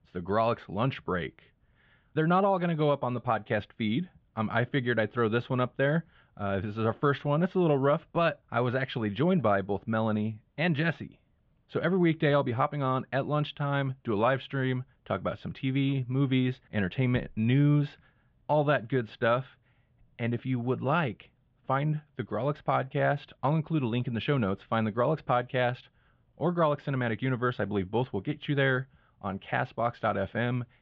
it's the grolix lunch break they're not all going to go up on the podcast feed um, i figured i'd throw this one up there uh, this is our first one it's a little rough but i was actually joined by both melanie and jesse so every weekday i'll be hopping on at lunchtime do a live stream talk about some tv movies entertainment news all that good stuff and if you would like find the grolix podcast i'll include a link in the show notes find the grolix podcast or grolix cinematic universe i believe both will get you there on castbox.fm